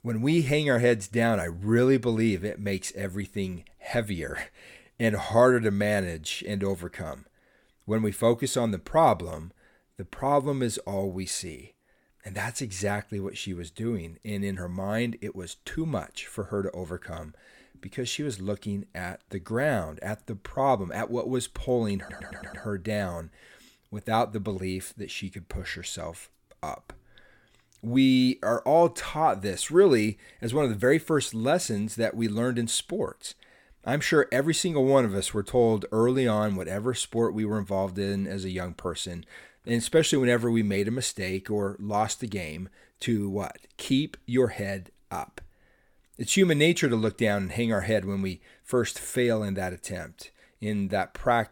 When we hang our heads down, I really believe it makes everything heavier and harder to manage and overcome. When we focus on the problem, the problem is all we see. And that's exactly what she was doing. And in her mind, it was too much for her to overcome because she was looking at the ground, at the problem, at what was pulling her down without the belief that she could push herself up. We are all taught this really as one of the very first lessons that we learned in sports. I'm sure every single one of us were told early on, whatever sport we were involved in as a young person. And especially whenever we made a mistake or lost the game to what? Keep your head up. It's human nature to look down and hang our head when we first fail in that attempt, in that